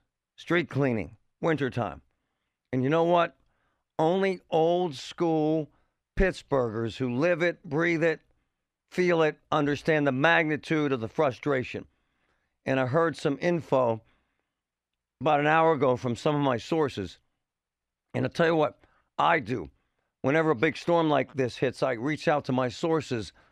Street cleaning. Wintertime. And you know what? Only old school Pittsburghers who live it, breathe it, feel it, understand the magnitude of the frustration. And I heard some info about an hour ago from some of my sources. And I'll tell you what I do. Whenever a big storm like this hits, I reach out to my sources